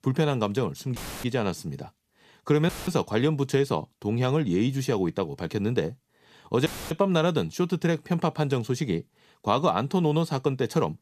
감정을 숨기지 않았습니다. 그러면서 관련 부처에서 동향을 예의주시하고 있다고 밝혔는데, 어젯밤 나라든 쇼트트랙 편파 판정 소식이 과거 안토노노 사건 때처럼